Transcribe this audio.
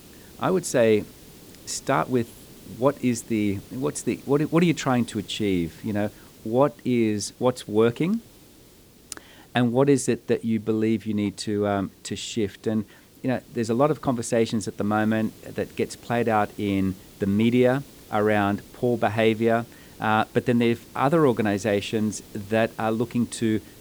I would say, start with what is the what's the what? What are you trying to achieve? You know, what is what's working. And what is it that you believe you need to, um, to shift? And you know, there's a lot of conversations at the moment that gets played out in the media around poor behavior, uh, but then there's other organizations that are looking to